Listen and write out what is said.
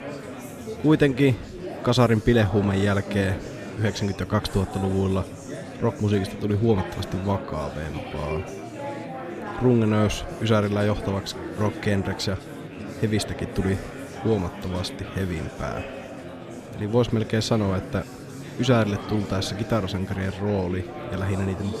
kuitenkin kasarin pilehuuman jälkeen 92 90- 000-luvulla rockmusiikista tuli huomattavasti vakavempaa. Krunge Ysärillä johtavaksi rockkendreksi ja hevistäkin tuli huomattavasti hevimpää. Eli voisi melkein sanoa, että Ysärille tultaessa kitarasankarien rooli ja lähinnä niiden